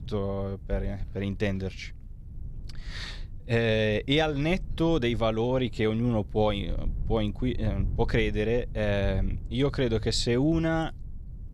per, per intenderci. Eh, e al netto dei valori che ognuno può, può, inqu- può credere, eh, io credo che se una